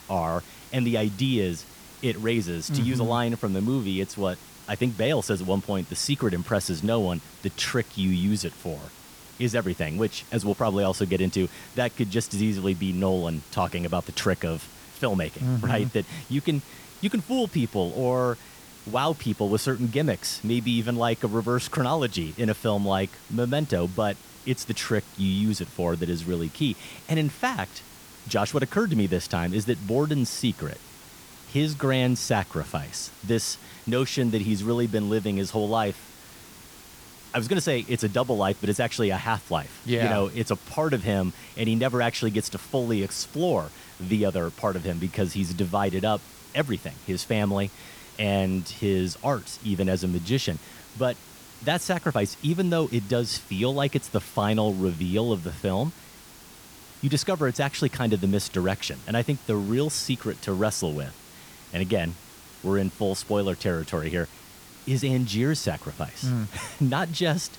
are, and the ideas. It raises mm-hmm. to use a line from the movie, it's what I think Bale says at one point, the secret impresses no one, the trick you use it for is everything, which, as we'll probably also get into, that could just as easily be Nolan talking about the trick of filmmaking, mm-hmm. right? That you can you can fool people or wow people with certain gimmicks, maybe even like a reverse chronology in a film like Memento, but it's the trick you use it for that is really key. And in fact, Josh, what occurred to me this time is that Borden's secret his grand sacrifice this notion that he's really been living his whole life i was going to say it's a double life but it's actually a half life yeah. you know it's a part of him and he never actually gets to fully explore the other part of him because he's divided up everything his family and his art even as a magician but that sacrifice even though it does feel like it's the final reveal of the film you discover it's actually kind of the misdirection and i think the real secret to wrestle with and again we're in full spoiler territory here is angier's sacrifice mm. not just